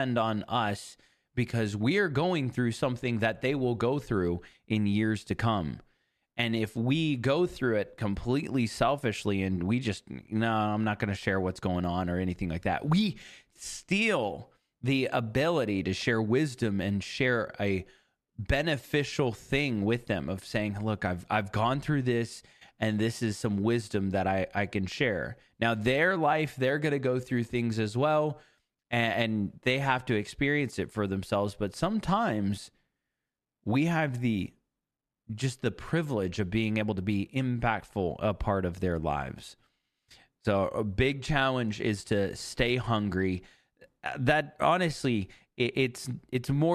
on us because we're going through something that they will go through in years to come. And if we go through it completely selfishly and we just, no, I'm not going to share what's going on or anything like that. We, Steal the ability to share wisdom and share a beneficial thing with them of saying, look, I've I've gone through this and this is some wisdom that I, I can share. Now their life, they're gonna go through things as well, and, and they have to experience it for themselves. But sometimes we have the just the privilege of being able to be impactful a part of their lives. So a big challenge is to stay hungry. That honestly, it, it's it's